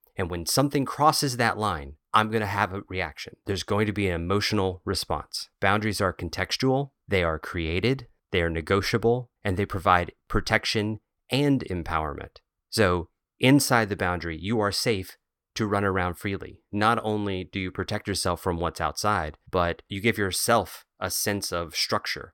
And when something crosses that line, I'm going to have a reaction. There's going to be an emotional response. Boundaries are contextual, they are created, they are negotiable, and they provide protection and empowerment. So inside the boundary, you are safe. To run around freely. Not only do you protect yourself from what's outside, but you give yourself a sense of structure.